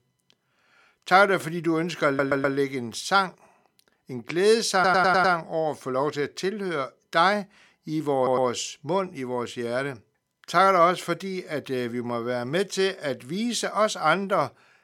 Tak dig, fordi du ønsker at lægge en sang, en glædesang over for lov til at tilhøre dig i vores mund, i vores hjerte. Takker dig også, fordi at vi må være med til at vise os andre,